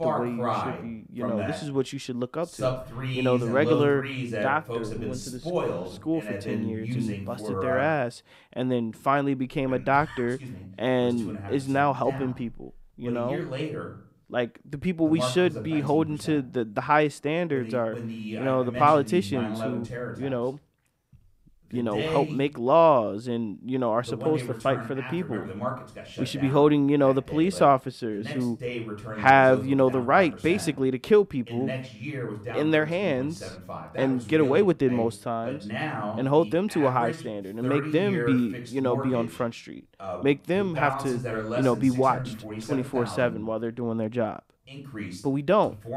way you should be, you know, this is what you should look up to. You know, the regular doctor who went to the school for 10 years and busted their ass and then finally became a doctor and is now helping people, you know? Like the people we should be holding to the, the highest standards are, you know, the politicians who, you know, you know, help make laws and, you know, are supposed to fight for the people we should be holding you know the police officers who have you know the right basically to kill people in their hands and get away with it most times and hold them to a high standard and make them be you know be on front street make them have to you know be watched 24/7 while they're doing their job but we don't